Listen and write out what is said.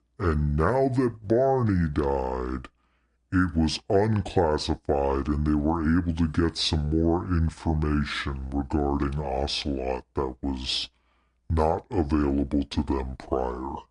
And now that Barney died, it was unclassified and they were able to get some more information regarding Ocelot that was not available to them prior.